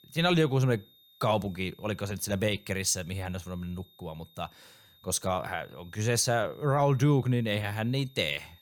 siinä oli joku semmoinen kaupunki, oliko se nyt siellä Bakerissa, mihin hän olisi voinut nukkua, mutta koska hän on kyseessä Raul Duke, niin eihän hän niin tee.